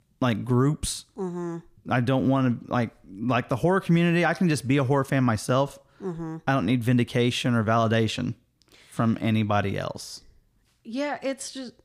like groups mm-hmm. i don't want to like like the horror community i can just be a horror fan myself mm-hmm. i don't need vindication or validation from anybody else yeah it's just